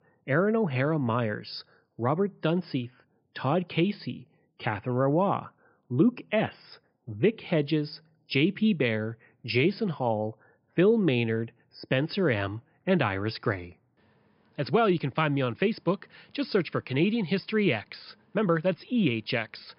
Aaron O'Hara Myers, Robert Dunseith, Todd Casey, Catherine Roy, Luke S., Vic Hedges, J.P. Bear, Jason Hall, Phil Maynard, Spencer M., and Iris Gray. As well, you can find me on Facebook. Just search for Canadian History X. Remember, that's E-H-X.